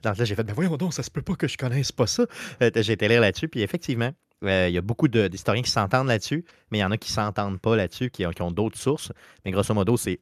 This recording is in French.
Donc là, j'ai fait, ben voyons, non, ça se peut pas que je connaisse pas ça. Euh, j'ai été lire là-dessus, puis effectivement, il euh, y a beaucoup de, d'historiens qui s'entendent là-dessus, mais il y en a qui s'entendent pas là-dessus, qui ont, qui ont d'autres sources. Mais grosso modo, c'est